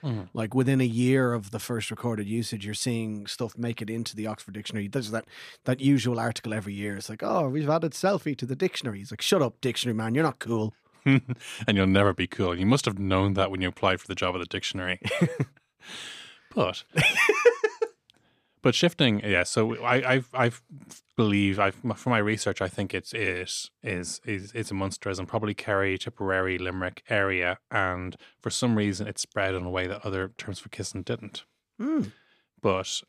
Like within a year of the first recorded usage, you're seeing stuff make it into the Oxford Dictionary. There's that that usual article every year. It's like, oh, we've added selfie to the dictionary. It's like, shut up, Dictionary Man! You're not cool, and you'll never be cool. You must have known that when you applied for the job at the Dictionary. but. But shifting, yeah. So i i believe I for my research, I think it's, it is, is it's a monstrous and probably Kerry Tipperary Limerick area, and for some reason it spread in a way that other terms for kissing didn't. Mm. But